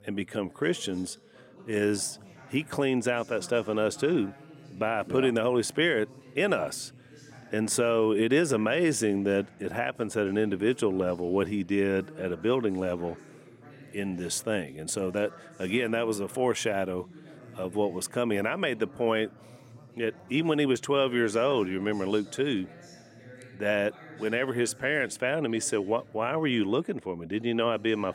and become christians is he cleans out that stuff in us too by putting yeah. the holy spirit in us. And so it is amazing that it happens at an individual level, what he did at a building level in this thing. And so that, again, that was a foreshadow of what was coming. And I made the point that even when he was 12 years old, you remember Luke 2, that whenever his parents found him, he said, Why were you looking for me? Didn't you know I'd be in my